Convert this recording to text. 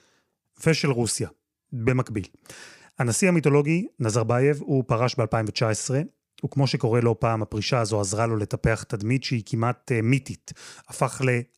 ושל רוסיה, במקביל. הנשיא המיתולוגי נזרבייב, הוא פרש ב-2019, וכמו שקורה לא פעם, הפרישה הזו עזרה לו לטפח תדמית שהיא כמעט uh, מיתית, הפך